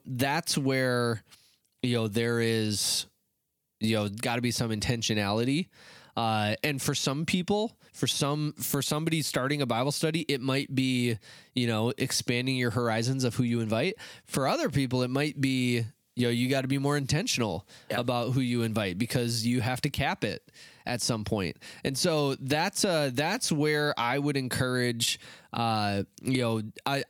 that's where you know there is you know got to be some intentionality, Uh and for some people, for some for somebody starting a Bible study, it might be you know, expanding your horizons of who you invite. For other people, it might be, you know, you got to be more intentional yeah. about who you invite because you have to cap it at some point. And so that's uh, that's where I would encourage uh, you know,